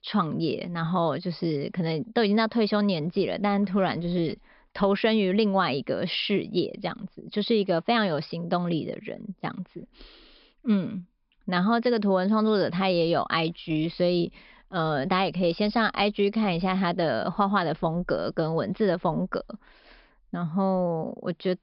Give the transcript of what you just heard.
创业，然后就是可能都已经到退休年纪了，但突然就是投身于另外一个事业，这样子就是一个非常有行动力的人，这样子。嗯，然后这个图文创作者他也有 IG，所以呃，大家也可以先上 IG 看一下他的画画的风格跟文字的风格。然后我觉